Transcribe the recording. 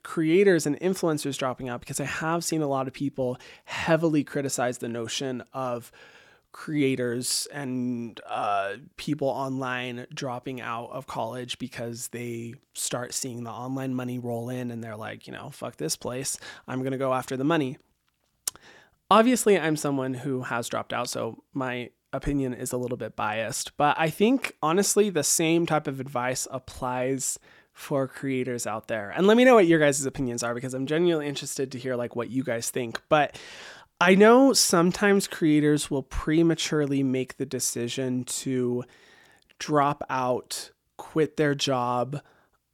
creators and influencers dropping out because I have seen a lot of people heavily criticize the notion of creators and uh, people online dropping out of college because they start seeing the online money roll in and they're like you know fuck this place i'm going to go after the money obviously i'm someone who has dropped out so my opinion is a little bit biased but i think honestly the same type of advice applies for creators out there and let me know what your guys' opinions are because i'm genuinely interested to hear like what you guys think but I know sometimes creators will prematurely make the decision to drop out, quit their job,